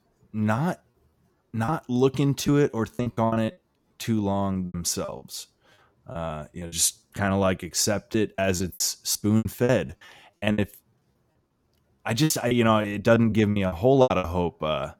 not, not look into it or think on it too long themselves. Uh, you know, just kind of like accept it as it's spoon fed. And if I just, I, you know, it doesn't give me a whole lot of hope. Uh,